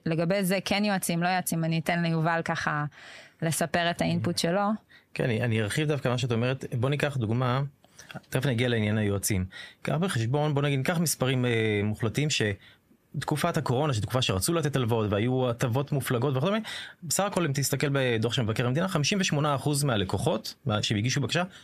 לגבי זה כן יועצים לא יועצים אני אתן ליובל ככה לספר את האינפוט שלו. Mm-hmm. כן אני, אני ארחיב דווקא מה שאת אומרת בוא ניקח דוגמה. תכף נגיע לעניין היועצים. בחשבון, בוא ניקח מספרים אה, מוחלטים שתקופת הקורונה שתקופה שרצו לתת הלוואות והיו הטבות מופלגות ובחודמים, בסך הכל אם תסתכל בדוח של מבקר המדינה 58% מהלקוחות מה, שהגישו בקשה